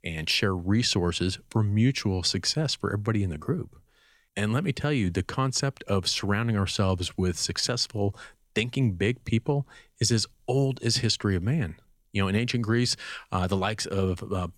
and share resources for mutual success for everybody in the group. And let me tell you, the concept of surrounding ourselves with successful, thinking big people is as old as history of man. You know, in ancient Greece, uh, the likes of uh,